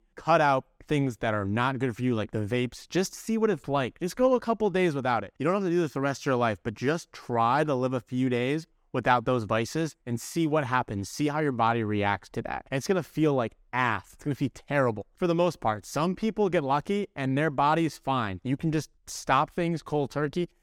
cut out. Things that are not good for you, like the vapes, just see what it's like. Just go a couple days without it. You don't have to do this the rest of your life, but just try to live a few days without those vices and see what happens. See how your body reacts to that. And it's gonna feel like ass. It's gonna feel terrible. For the most part, some people get lucky and their body's fine. You can just stop things cold turkey.